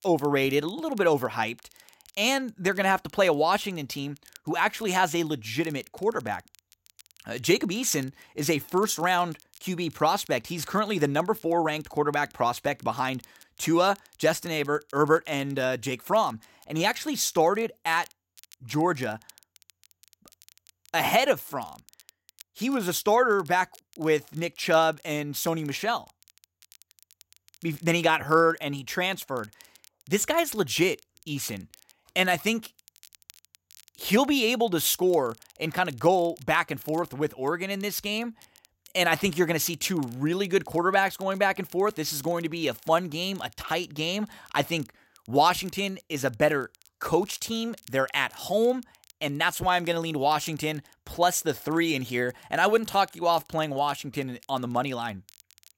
overrated, a little bit overhyped, and they're going to have to play a Washington team who actually has a legitimate quarterback. Uh, Jacob Eason is a first round QB prospect. He's currently the number four ranked quarterback prospect behind Tua, Justin Erbert Herbert, and uh, Jake Fromm. And he actually started at Georgia ahead of Fromm. He was a starter back with Nick Chubb and Sony Michelle. Then he got hurt and he transferred. This guy's legit, Eason. And I think he'll be able to score and kind of go back and forth with Oregon in this game. And I think you're going to see two really good quarterbacks going back and forth. This is going to be a fun game, a tight game. I think Washington is a better coach team. They're at home. And that's why I'm going to lean Washington plus the three in here. And I wouldn't talk you off playing Washington on the money line.